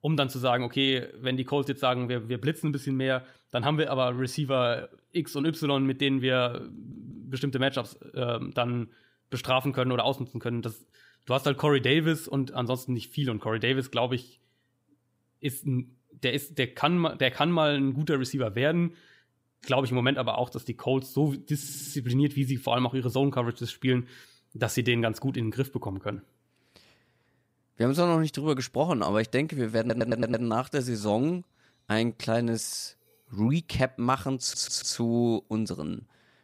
um dann zu sagen, okay, wenn die Colts jetzt sagen, wir, wir blitzen ein bisschen mehr, dann haben wir aber Receiver X und Y, mit denen wir bestimmte Matchups äh, dann bestrafen können oder ausnutzen können. Das, du hast halt Corey Davis und ansonsten nicht viel und Corey Davis, glaube ich, ist der ist der kann der kann mal ein guter Receiver werden, glaube ich, im Moment aber auch, dass die Colts so diszipliniert wie sie vor allem auch ihre Zone Coverages spielen, dass sie den ganz gut in den Griff bekommen können. Wir haben es auch noch nicht drüber gesprochen, aber ich denke, wir werden nach der Saison ein kleines Recap machen zu unseren